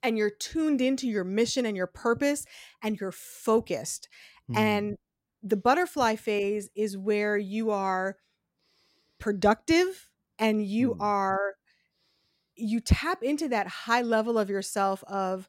and you're tuned into your mission and your purpose and you're focused. Mm. And the butterfly phase is where you are productive and you mm. are you tap into that high level of yourself of